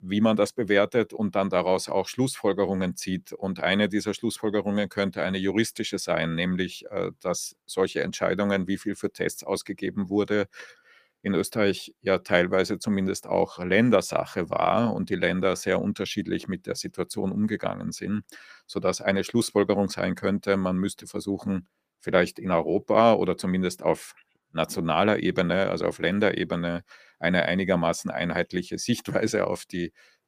wie man das bewertet und dann daraus auch Schlussfolgerungen zieht. Und eine dieser Schlussfolgerungen könnte eine juristische sein, nämlich äh, dass solche Entscheidungen, wie viel für Tests ausgegeben wurde. In Österreich ja teilweise zumindest auch Ländersache war und die Länder sehr unterschiedlich mit der Situation umgegangen sind, sodass eine Schlussfolgerung sein könnte, man müsste versuchen, vielleicht in Europa oder zumindest auf nationaler Ebene, also auf Länderebene, eine einigermaßen einheitliche Sichtweise auf die